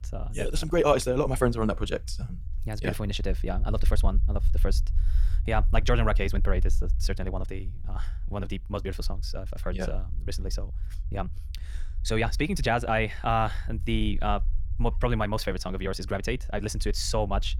uh Yeah, there's some uh, great artists there. A lot of my friends are on that project. So. Yeah, it's a beautiful yeah. initiative. Yeah. I love the first one. I love the first Yeah, like Jordan raquet's Wind Parade is uh, certainly one of the uh one of the most beautiful songs I've, I've heard yeah. uh, recently, so yeah. So yeah, speaking to jazz, I uh and the uh more, probably my most favorite song of yours is gravitate i've listened to it so much